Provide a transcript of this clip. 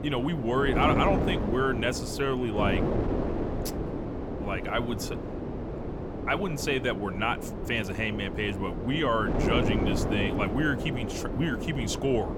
you know we worried I, I don't think we're necessarily like like i would say t- I wouldn't say that we're not fans of Hangman Page, but we are judging this thing like we are keeping tr- we are keeping score